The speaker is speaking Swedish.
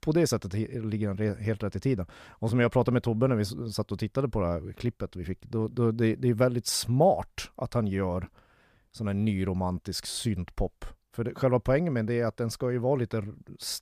på det sättet ligger den helt rätt i tiden. Och som jag pratade med Tobbe när vi satt och tittade på det här klippet vi fick, då, då det, det är ju väldigt smart att han gör sån här nyromantisk syntpop. För det, själva poängen med det är att den ska ju vara lite